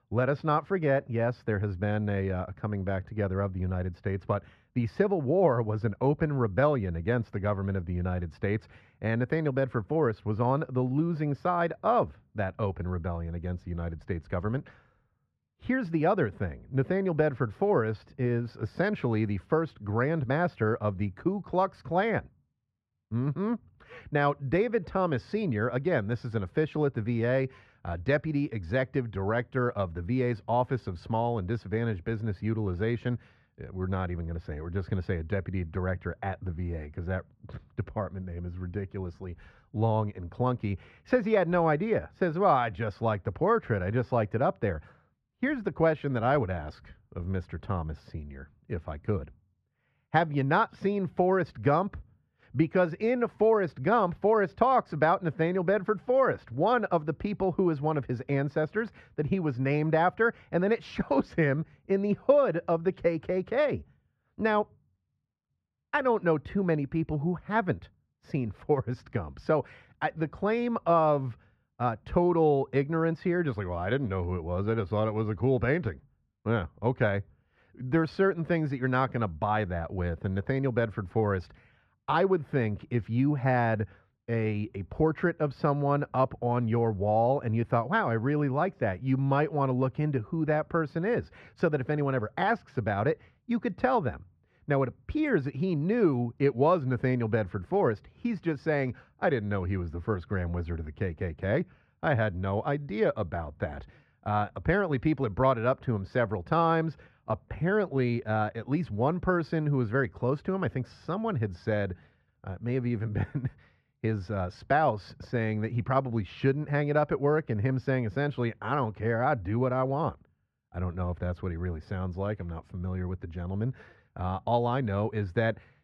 let us not forget yes, there has been a uh, coming back together of the United States, but the Civil War was an open rebellion against the government of the United States, and Nathaniel Bedford Forrest was on the losing side of that open rebellion against the United States government here's the other thing nathaniel bedford forrest is essentially the first grandmaster of the ku klux klan mm-hmm. now david thomas senior again this is an official at the va uh, deputy executive director of the va's office of small and disadvantaged business utilization we're not even going to say it we're just going to say a deputy director at the va because that department name is ridiculously long and clunky says he had no idea says well i just liked the portrait i just liked it up there Here's the question that I would ask of Mr. Thomas Sr., if I could. Have you not seen Forrest Gump? Because in Forrest Gump, Forrest talks about Nathaniel Bedford Forrest, one of the people who is one of his ancestors that he was named after, and then it shows him in the hood of the KKK. Now, I don't know too many people who haven't seen Forrest Gump. So the claim of. Uh, total ignorance here. Just like, well, I didn't know who it was. I just thought it was a cool painting. Yeah, okay. There are certain things that you're not going to buy that with. And Nathaniel Bedford Forrest, I would think if you had a, a portrait of someone up on your wall and you thought, wow, I really like that, you might want to look into who that person is so that if anyone ever asks about it, you could tell them now it appears that he knew it was nathaniel bedford forrest he's just saying i didn't know he was the first grand wizard of the kkk i had no idea about that uh, apparently people had brought it up to him several times apparently uh, at least one person who was very close to him i think someone had said uh, it may have even been his uh, spouse saying that he probably shouldn't hang it up at work and him saying essentially i don't care i do what i want i don't know if that's what he really sounds like i'm not familiar with the gentleman uh, all I know is that